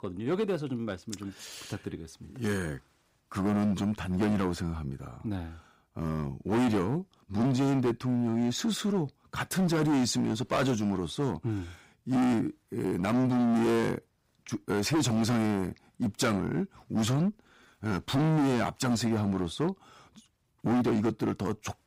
여기에 대해서 좀 말씀을 좀 부탁드리겠습니다. 예, 그거는 좀 단견이라고 생각합니다. 네. 어, 오히려 문재인 대통령이 스스로 같은 자리에 있으면서 빠져줌으로써 음. 이 남북미의 새정상의 입장을 우선 북미에 앞장세게 함으로써 오히려 이것들을 더